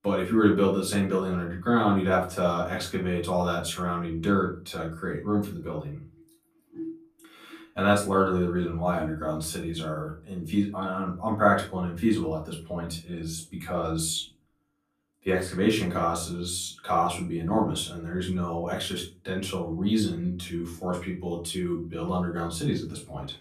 But if you were to build the same building underground, you'd have to excavate all that surrounding dirt to create room for the building. And that's largely the reason why underground cities are infe- un- unpractical and infeasible at this point, is because the excavation costs, is, costs would be enormous. And there's no existential reason to force people to build underground cities at this point.